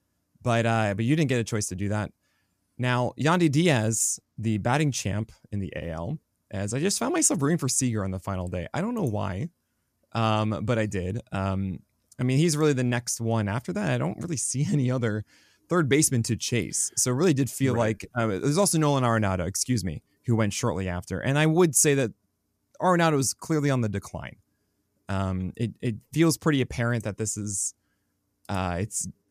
but uh, but you didn't get a choice to do that. Now Yandi Diaz, the batting champ in the AL, as I just found myself rooting for Seeger on the final day. I don't know why, um, but I did. Um, I mean, he's really the next one after that. I don't really see any other third baseman to chase. So it really, did feel right. like uh, there's also Nolan Aronado. Excuse me, who went shortly after, and I would say that Aronado was clearly on the decline. Um, it, it feels pretty apparent that this is, uh, it's